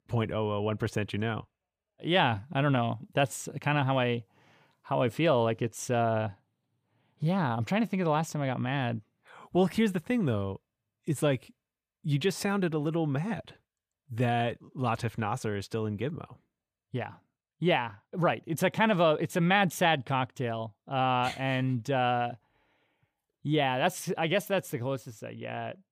0.01% you know? Yeah, I don't know. That's kind of how I how I feel like it's uh yeah, I'm trying to think of the last time I got mad. Well, here's the thing though, it's like you just sounded a little mad that Latif Nasser is still in Gitmo. Yeah. Yeah, right. It's a kind of a it's a mad sad cocktail uh and uh yeah that's i guess that's the closest i get